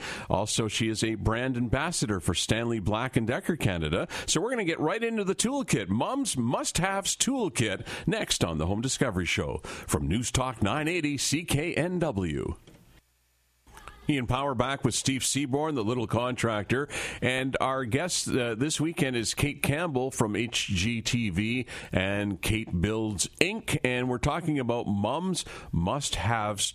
Also, she is a brand ambassador for Stanley Black and Decker Canada. So we're going to get right into the toolkit, Mom's Must Haves Toolkit next on the Home Discovery Show from News Talk 980 CKNW. And power back with Steve Seaborn, the little contractor. And our guest uh, this weekend is Kate Campbell from HGTV and Kate Builds Inc. And we're talking about Mums Must Haves